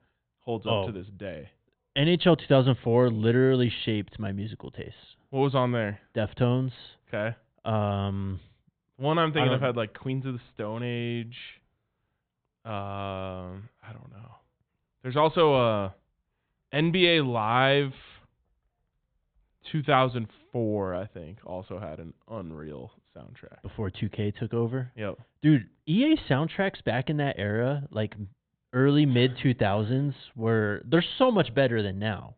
holds oh. up to this day. NHL 2004 literally shaped my musical tastes. What was on there? Deftones. Okay. Um, one I'm thinking of had like Queens of the Stone Age. Uh, I don't know. There's also a. NBA Live 2004 I think also had an unreal soundtrack. Before 2K took over? Yep. Dude, EA soundtracks back in that era, like early mid 2000s were they're so much better than now.